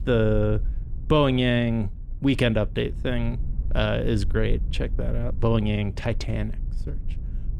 the Boeing Yang weekend update thing uh, is great. Check that out. Boeing Yang Titanic search.